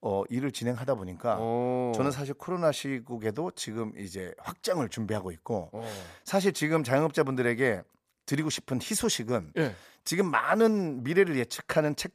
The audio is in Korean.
일을 진행하다 보니까 오. 저는 사실 코로나 시국에도 지금 이제 확장을 준비하고 있고 오. 사실 지금 자영업자분들에게 드리고 싶은 희소식은 네. 지금 많은 미래를 예측하는